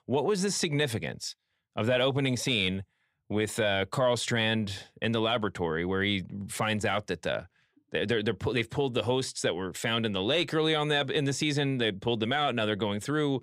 What was the significance of that opening scene with uh, Carl Strand in the laboratory where he finds out that the they're, they're pu- they've pulled the hosts that were found in the lake early on the, in the season. They pulled them out. Now they're going through.